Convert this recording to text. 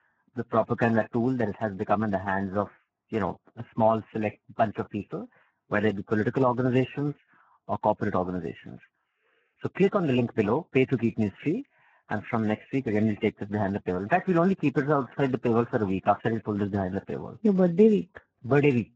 the propaganda tool that it has become in the hands of, you know, a small select bunch of people, whether it be political organizations or corporate organizations. So, click on the link below, pay to keep news free. And from next week, again, we'll take this behind the paywall. In fact, we'll only keep it outside the paywall for a week after we we'll pull this behind the paywall. Your birthday week.